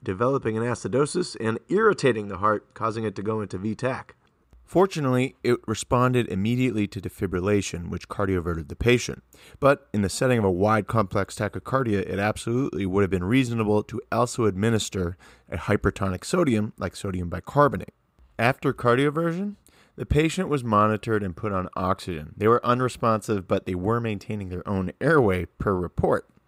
developing an acidosis, and irritating the heart, causing it to go into VTAC. Fortunately, it responded immediately to defibrillation, which cardioverted the patient. But in the setting of a wide complex tachycardia, it absolutely would have been reasonable to also administer a hypertonic sodium like sodium bicarbonate. After cardioversion, the patient was monitored and put on oxygen. They were unresponsive, but they were maintaining their own airway per report.